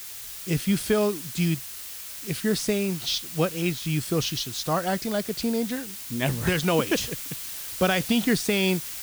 if you feel, do you? If you're saying sh- what age do you feel she should start acting like a teenager? Never. There's no age. but I think you're saying